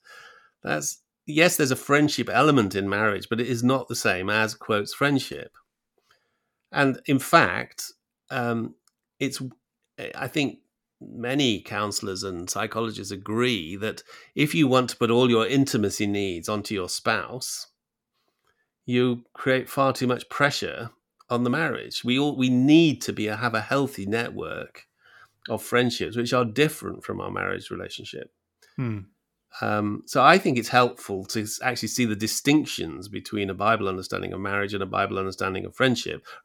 That's, yes, there's a friendship element in marriage, but it is not the same as quotes friendship. And in fact, um, it's, I think many counselors and psychologists agree that if you want to put all your intimacy needs onto your spouse, you create far too much pressure on the marriage, we all we need to be a, have a healthy network of friendships, which are different from our marriage relationship. Hmm. Um, so, I think it's helpful to actually see the distinctions between a Bible understanding of marriage and a Bible understanding of friendship,